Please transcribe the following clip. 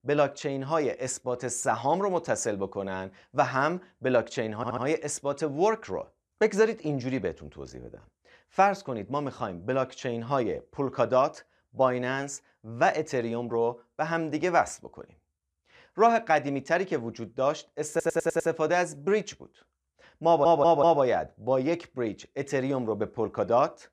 بلاک های اثبات سهام رو متصل بکنن و هم بلاک های اثبات ورک رو بگذارید اینجوری بهتون توضیح بدم فرض کنید ما میخوایم بلاک های پولکادات، بایننس و اتریوم رو به همدیگه وصل بکنیم. راه قدیمی که وجود داشت استفاده از بریج بود. ما باید با یک بریج اتریوم رو به پولکادات،